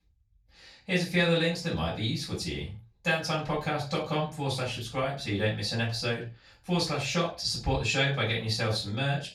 Here's a few other links that might be useful to you downtimepodcast.com forward slash subscribe so you don't miss an episode forward slash shop to support the show by getting yourself some merch